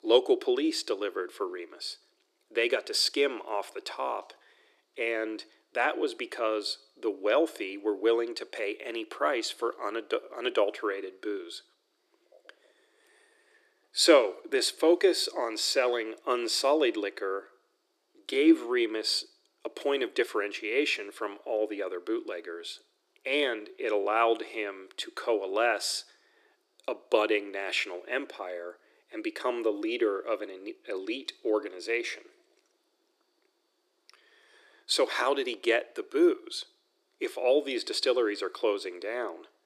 local police delivered for Remus. They got to skim off the top, and that was because the wealthy were willing to pay any price for unad- unadulterated booze. So, this focus on selling unsullied liquor gave Remus a point of differentiation from all the other bootleggers. And it allowed him to coalesce a budding national empire and become the leader of an elite organization. So, how did he get the booze? If all these distilleries are closing down,